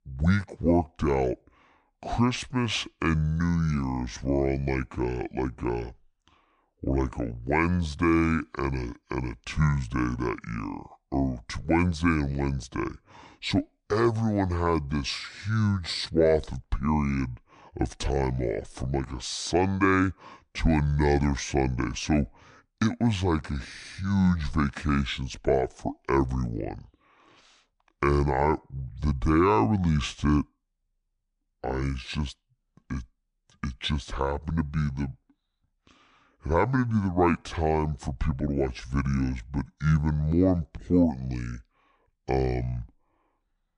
week worked out, christmas and new year's were on like a, like a, were like a wednesday and a, and a tuesday that year, or t- wednesday and wednesday. so everyone had this huge swath of period of time off from like a sunday to another sunday. so it was like a huge vacation spot for everyone. and i, the day i released it, it just it it just happened to be the it happened to be the right time for people to watch videos. But even more importantly, um,